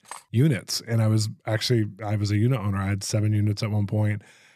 units. And I was actually, I was a unit owner. I had seven units at one point.